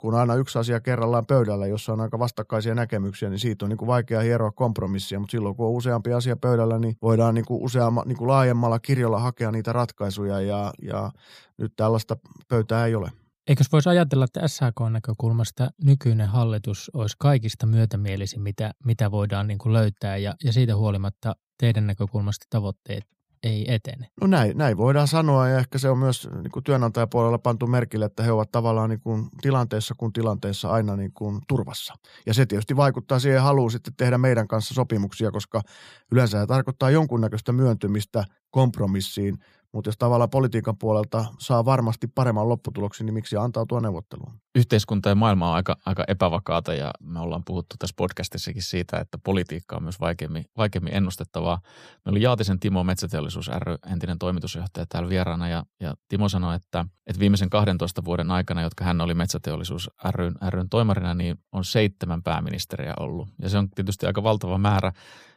kun aina yksi asia kerrallaan pöydällä, jossa on aika vastakkaisia näkemyksiä, niin siitä on niin kuin vaikea hieroa kompromissia. Mutta silloin, kun on useampi asia pöydällä, niin voidaan niin kuin, useamma, niin kuin laajemmalla kirjolla hakea niitä ratkaisuja ja, ja nyt tällaista pöytää ei ole. Eikö voisi ajatella, että SAK näkökulmasta nykyinen hallitus olisi kaikista myötämielisin, mitä, mitä, voidaan niin kuin löytää ja, ja siitä huolimatta Teidän näkökulmasta tavoitteet ei etene? No näin, näin voidaan sanoa, ja ehkä se on myös niin työnantaja puolella pantu merkille, että he ovat tavallaan niin kuin, tilanteessa kuin tilanteessa aina niin kuin, turvassa. Ja se tietysti vaikuttaa siihen Haluaa sitten tehdä meidän kanssa sopimuksia, koska yleensä se tarkoittaa jonkunnäköistä myöntymistä kompromissiin. Mutta jos tavallaan politiikan puolelta saa varmasti paremman lopputuloksen, niin miksi antaa tuo neuvottelua? Yhteiskunta ja maailma on aika, aika, epävakaata ja me ollaan puhuttu tässä podcastissakin siitä, että politiikka on myös vaikeammin, ennustettavaa. Me oli Jaatisen Timo Metsäteollisuus ry, entinen toimitusjohtaja täällä vieraana ja, ja, Timo sanoi, että, että, viimeisen 12 vuoden aikana, jotka hän oli Metsäteollisuus ry, ry, toimarina, niin on seitsemän pääministeriä ollut. Ja se on tietysti aika valtava määrä